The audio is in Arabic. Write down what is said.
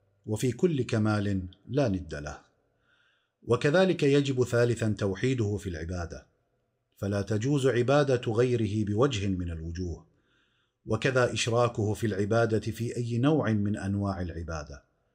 وفي كل كمال لا ند له وكذلك يجب ثالثا توحيده في العباده فلا تجوز عباده غيره بوجه من الوجوه وكذا اشراكه في العباده في اي نوع من انواع العباده